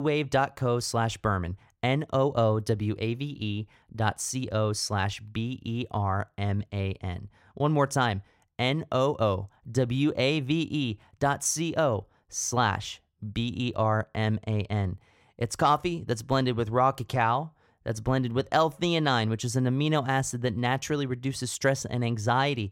slash Berman. N O O W A V E dot co slash B E R M A N. One more time. N O O W A V E dot co slash B E R M A N. It's coffee that's blended with rocky cow, that's blended with L theanine, which is an amino acid that naturally reduces stress and anxiety.